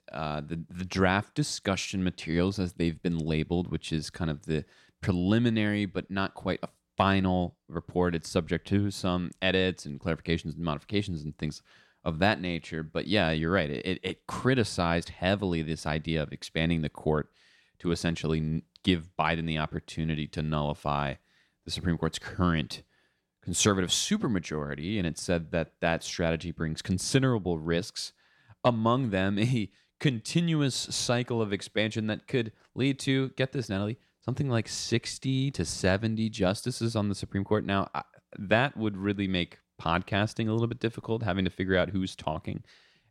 the the draft discussion materials, as they've been labeled, which is kind of the preliminary but not quite a final report. It's subject to some edits and clarifications and modifications and things of that nature. But yeah, you're right. It, it, it criticized heavily this idea of expanding the court to essentially n- give biden the opportunity to nullify the supreme court's current conservative supermajority and it said that that strategy brings considerable risks among them a continuous cycle of expansion that could lead to get this natalie something like 60 to 70 justices on the supreme court now I, that would really make podcasting a little bit difficult having to figure out who's talking